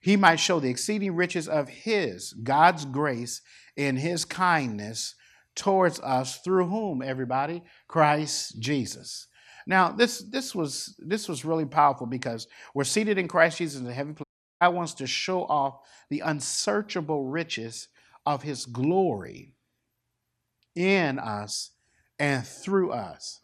he might show the exceeding riches of his God's grace in his kindness towards us through whom everybody, Christ Jesus. Now this, this was this was really powerful because we're seated in Christ Jesus in the heavenly places. God wants to show off the unsearchable riches of his glory. In us and through us.